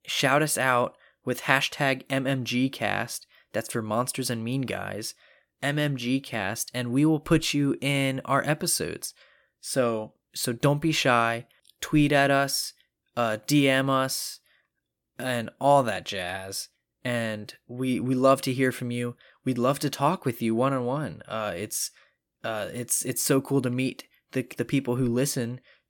shout us out with hashtag mmgcast that's for monsters and mean guys mmgcast and we will put you in our episodes so so don't be shy tweet at us uh, dm us and all that jazz and we we love to hear from you we'd love to talk with you one-on-one uh, it's uh, it's it's so cool to meet the, the people who listen